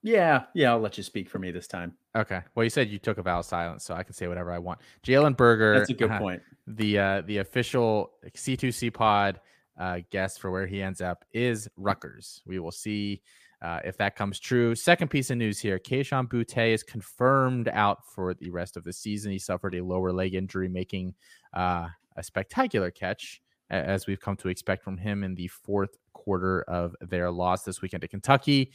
yeah, yeah, I'll let you speak for me this time. Okay. Well, you said you took a vow of silence, so I can say whatever I want. Jalen Berger. That's a good uh-huh, point. The uh the official C2C pod uh guest for where he ends up is Ruckers. We will see. Uh, if that comes true second piece of news here keeshan butte is confirmed out for the rest of the season he suffered a lower leg injury making uh, a spectacular catch as we've come to expect from him in the fourth quarter of their loss this weekend to kentucky